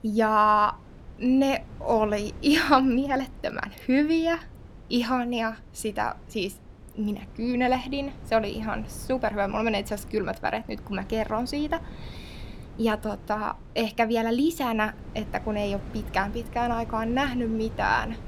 ja ne oli ihan mielettömän hyviä, ihania, sitä siis minä kyynelehdin. Se oli ihan superhyvä. Mulla menee itse asiassa kylmät väret nyt, kun mä kerron siitä. Ja tota, ehkä vielä lisänä, että kun ei ole pitkään pitkään aikaan nähnyt mitään,